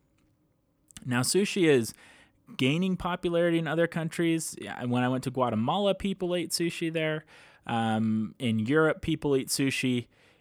Now, sushi is gaining popularity in other countries when i went to guatemala people ate sushi there um, in europe people eat sushi